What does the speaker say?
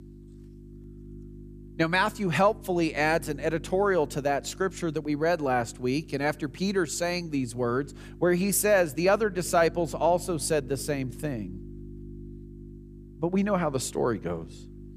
now matthew helpfully adds an editorial to that scripture that we read last week and after peter saying these words where he says the other disciples also said the same thing but we know how the story goes